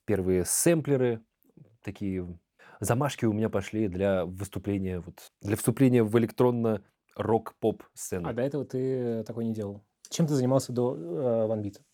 первые сэмплеры, такие Замашки у меня пошли для выступления вот для вступления в электронно-рок-поп сцену А до этого ты такой не делал? Чем ты занимался до ванбита?